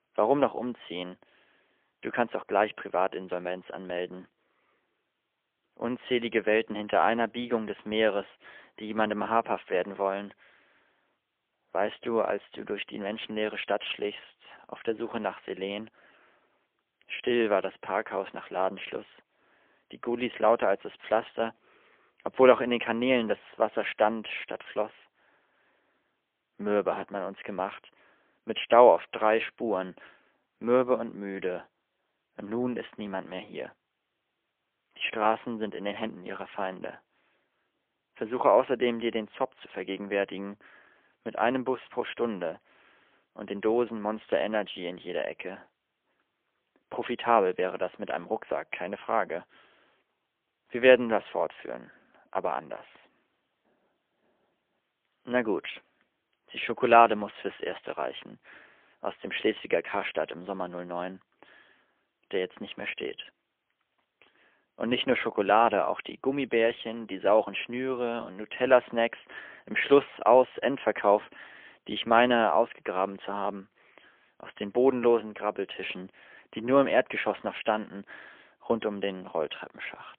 Warum noch umziehen? Du kannst auch gleich Privatinsolvenz anmelden. Unzählige Welten hinter einer Biegung des Meeres, die jemandem habhaft werden wollen. Weißt du, als du durch die menschenleere Stadt schlichst, auf der Suche nach Selen? Still war das Parkhaus nach Ladenschluss, die Gullis lauter als das Pflaster, obwohl auch in den Kanälen das Wasser stand statt floss. Mürbe hat man uns gemacht, mit Stau auf drei Spuren, mürbe und müde, und nun ist niemand mehr hier. Die Straßen sind in den Händen ihrer Feinde. Versuche außerdem, dir den Zopf zu vergegenwärtigen, mit einem Bus pro Stunde und den Dosen Monster Energy in jeder Ecke. Profitabel wäre das mit einem Rucksack, keine Frage. Wir werden das fortführen, aber anders. Na gut, die Schokolade muss fürs Erste reichen, aus dem Schleswiger Karstadt im Sommer 09, der jetzt nicht mehr steht. Und nicht nur Schokolade, auch die Gummibärchen, die sauren Schnüre und Nutella-Snacks, im Schluss aus Endverkauf, die ich meine ausgegraben zu haben, aus den bodenlosen Grabbeltischen, die nur im Erdgeschoss noch standen, rund um den